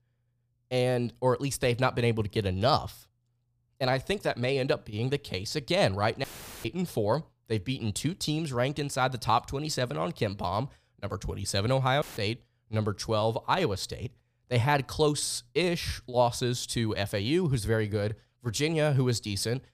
and or at least they've not been able to get enough. And I think that may end up being the case again. Right now, eight and four they've beaten two teams ranked inside the top 27 on Kempom, number 27 ohio state number 12 iowa state they had close-ish losses to fau who's very good virginia who was decent